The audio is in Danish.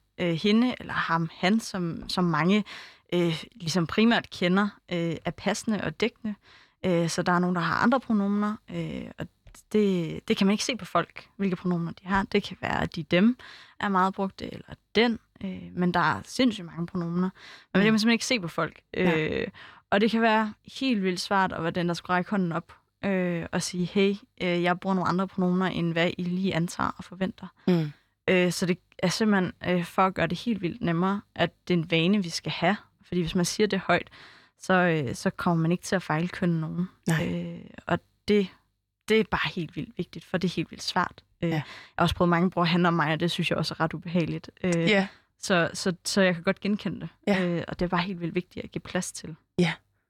øh, hende eller ham, han, som, som mange øh, ligesom primært kender, øh, er passende og dækkende. Øh, så der er nogen, der har andre pronomener, øh, og det, det kan man ikke se på folk, hvilke pronomener de har. Det kan være, at de dem er meget brugte, eller den, øh, men der er sindssygt mange pronomener, ja. men det kan man simpelthen ikke se på folk. Øh, ja. Og det kan være helt vildt svært at være den, der række hånden op og øh, sige, hey, øh, jeg bruger nogle andre pronomer, end hvad I lige antager og forventer. Mm. Øh, så det er simpelthen øh, for at gøre det helt vildt nemmere, at det er en vane, vi skal have. Fordi hvis man siger det højt, så, øh, så kommer man ikke til at fejlkønne nogen. Øh, og det, det er bare helt vildt vigtigt, for det er helt vildt svært. Øh, ja. Jeg har også prøvet mange bruger ham mig, og det synes jeg også er ret ubehageligt. Øh, yeah. så, så, så jeg kan godt genkende det. Yeah. Øh, og det var helt vildt vigtigt at give plads til. Yeah.